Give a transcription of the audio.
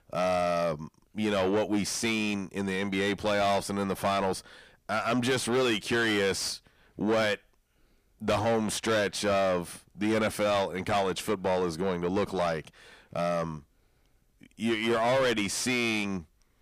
um uh, you know, what we've seen in the NBA playoffs and in the finals. I'm just really curious what the home stretch of the NFL and college football is going to look like. Um, you're already seeing,